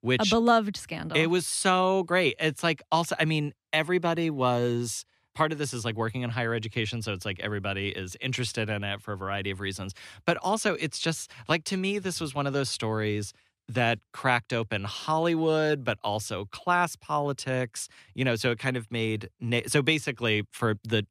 which. A beloved scandal. It was so great. It's like also, I mean, everybody was part of this is like working in higher education so it's like everybody is interested in it for a variety of reasons but also it's just like to me this was one of those stories that cracked open hollywood but also class politics you know so it kind of made so basically for the